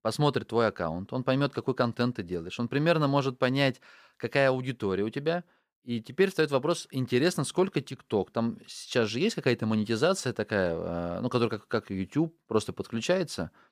Посмотрит твой аккаунт, он поймет, какой контент ты делаешь. Он примерно может понять, какая аудитория у тебя. И теперь встает вопрос, интересно, сколько TikTok. Там сейчас же есть какая-то монетизация такая, ну, которая как YouTube просто подключается,